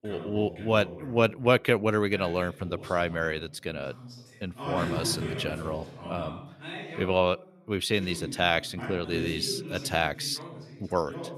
what what what what are we going to learn from the primary? That's going to inform us in the general um, we've all we've seen these attacks and clearly these attacks worked